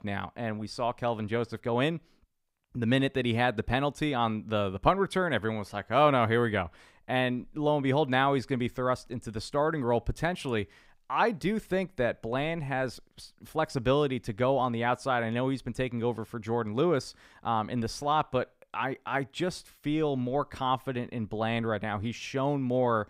now? And we saw Kelvin Joseph go in the minute that he had the penalty on the, the punt return. Everyone was like, oh no, here we go. And lo and behold, now he's going to be thrust into the starting role potentially. I do think that Bland has flexibility to go on the outside. I know he's been taking over for Jordan Lewis um, in the slot, but i I just feel more confident in Bland right now. He's shown more